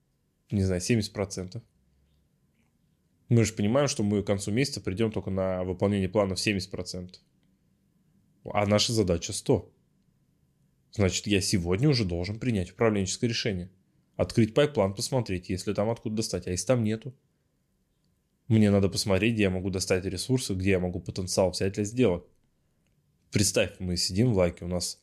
не знаю, 70%, мы же понимаем, что мы к концу месяца придем только на выполнение планов 70%. А наша задача 100%. Значит, я сегодня уже должен принять управленческое решение. Открыть пайплан, посмотреть, если там откуда достать. А если там нету, мне надо посмотреть, где я могу достать ресурсы, где я могу потенциал взять для сделок. Представь, мы сидим в лайке, у нас